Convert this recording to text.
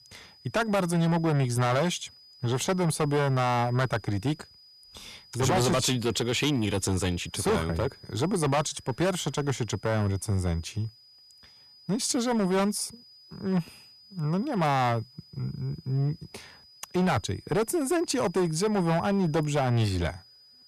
I tak bardzo nie mogłem ich znaleźć, że wszedłem sobie na Metacritic, Zobaczyć... Żeby zobaczyć do czego się inni recenzenci czytają, tak? Żeby zobaczyć po pierwsze czego się czepiają recenzenci. No i szczerze mówiąc, no nie ma inaczej. Recenzenci o tej grze mówią ani dobrze, ani źle.